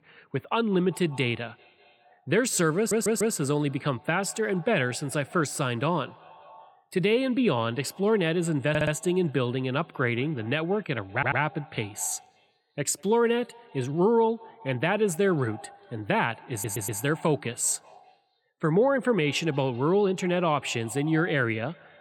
with unlimited data. Their service has only become faster and better since I first signed on. Today and beyond, ExploreNet is investing in building and upgrading the network at a rapid pace. ExploreNet is rural and that is their route and that is their focus. For more information about rural internet options in your area,